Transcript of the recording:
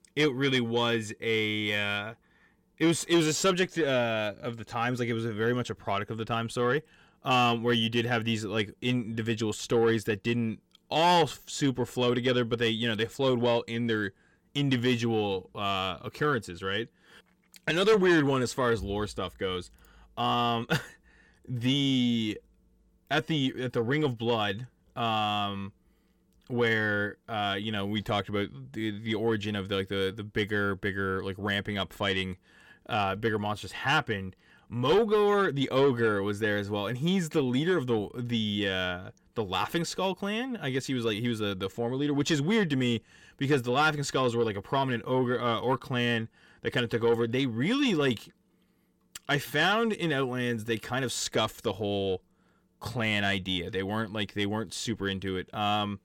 it really was a uh, it was it was a subject uh, of the times. Like it was a very much a product of the time story, um, where you did have these like individual stories that didn't all super flow together, but they you know they flowed well in their individual uh, occurrences. Right. Another weird one as far as lore stuff goes. Um, the at the at the ring of blood. Um, where, uh, you know, we talked about the, the origin of the, like the, the bigger, bigger, like ramping up fighting, uh, bigger monsters happened. Mogor the Ogre was there as well. And he's the leader of the, the, uh, the Laughing Skull Clan. I guess he was like, he was a, the former leader, which is weird to me because the Laughing Skulls were like a prominent ogre, uh, or clan that kind of took over. They really like, I found in Outlands, they kind of scuffed the whole clan idea. They weren't like, they weren't super into it. Um.